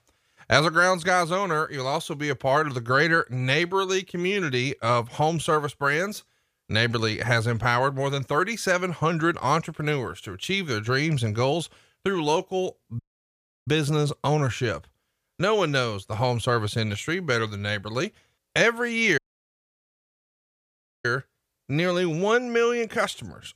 As a Grounds Guys owner, you'll also be a part of the greater neighborly community of home service brands. Neighborly has empowered more than 3,700 entrepreneurs to achieve their dreams and goals through local business ownership. No one knows the home service industry better than Neighborly. Every year, nearly one million customers